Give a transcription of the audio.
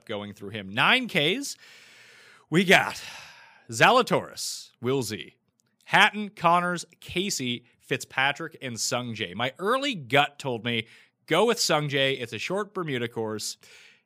going through him. Nine Ks, we got Zalatoris, Will Z, Hatton, Connors, Casey fitzpatrick and sung my early gut told me go with sung it's a short bermuda course